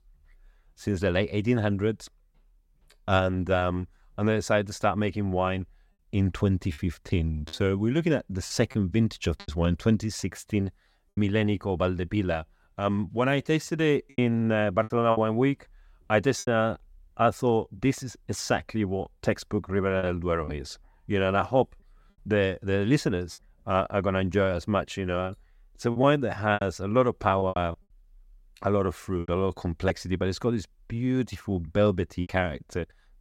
since the late eighteen hundreds, and um, and they decided to start making wine in twenty fifteen. So we're looking at the second vintage of this wine, twenty sixteen. Milenico Valdepila. Um, when I tasted it in uh, Barcelona one week, I tasted. Uh, I thought this is exactly what textbook Rivera del Duero is. You know, and I hope the the listeners uh, are going to enjoy as much. You know, it's a wine that has a lot of power, a lot of fruit, a lot of complexity, but it's got this beautiful velvety character,